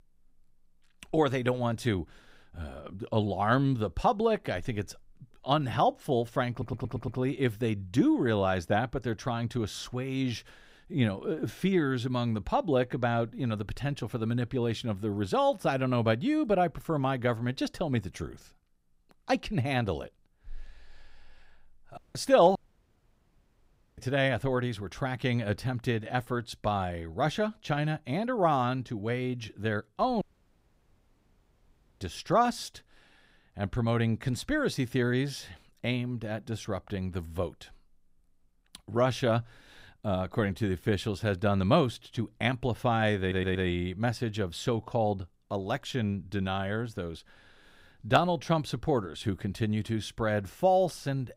or they don't want to uh, alarm the public. I think it's unhelpful, frankly, if they do realize that, but they're trying to assuage. You know, fears among the public about you know the potential for the manipulation of the results. I don't know about you, but I prefer my government. Just tell me the truth. I can handle it. still, Today, authorities were tracking attempted efforts by Russia, China, and Iran to wage their own distrust and promoting conspiracy theories aimed at disrupting the vote. Russia. Uh, according to the officials, has done the most to amplify the message of so-called election deniers, those Donald Trump supporters who continue to spread false and